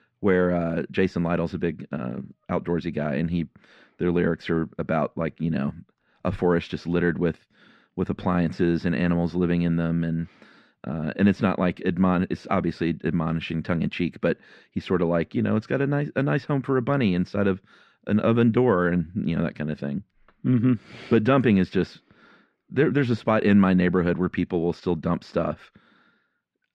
where uh, Jason Lytle's a big uh, outdoorsy guy, and he. Their lyrics are about like you know. A forest just littered with, with, appliances and animals living in them, and uh, and it's not like admon- it's obviously admonishing tongue in cheek, but he's sort of like you know it's got a nice a nice home for a bunny inside of an oven door, and you know that kind of thing. Mm-hmm. But dumping is just there. There's a spot in my neighborhood where people will still dump stuff.